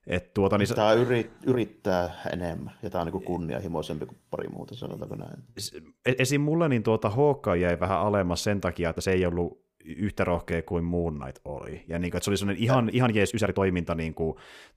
Et tuota, niin... Tämä yrit, yrittää enemmän, ja tämä on niin kunnianhimoisempi kuin pari muuta, sanotaanko näin. Esimerkiksi mulle niin tuota Hawkeye jäi vähän alemmas sen takia, että se ei ollut yhtä rohkea kuin Moon Knight oli. Ja niin, se oli ihan, ihan jees ysäri toiminta niin kuin,